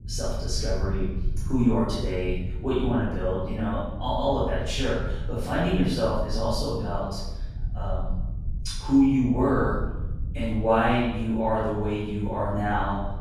self discovery who you are today what you want to build you know all, all of that sure but finding yourself is also about um, who you were and why you are the way you are now